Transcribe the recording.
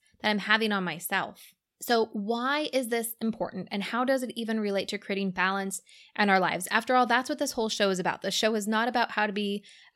that i'm having on myself so why is this important and how does it even relate to creating balance in our lives after all that's what this whole show is about the show is not about how to be